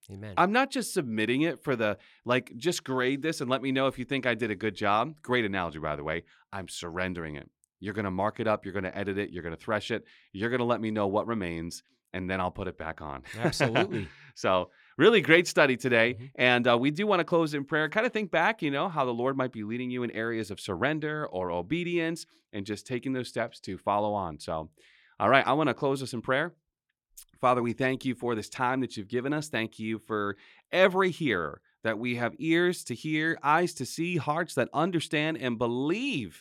amen i'm not just submitting it for the like just grade this and let me know if you think i did a good job great analogy by the way i'm surrendering it you're going to mark it up. You're going to edit it. You're going to thresh it. You're going to let me know what remains, and then I'll put it back on. Absolutely. so, really great study today. Mm-hmm. And uh, we do want to close in prayer. Kind of think back, you know, how the Lord might be leading you in areas of surrender or obedience and just taking those steps to follow on. So, all right, I want to close us in prayer. Father, we thank you for this time that you've given us. Thank you for every hearer that we have ears to hear, eyes to see, hearts that understand and believe.